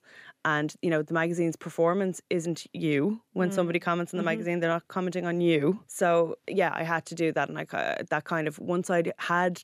and you know the magazine's performance isn't you when mm. somebody comments on the mm-hmm. magazine they're not commenting on you so yeah I had to do that and I uh, that kind of once I had